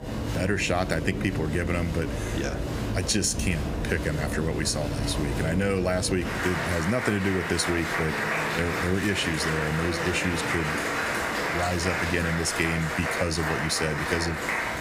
Better shot, that I think people are giving him, but yeah, I just can't pick him after what we saw last week. And I know last week it has nothing to do with this week, but there there were issues there, and those issues could rise up again in this game because of what you said. Because of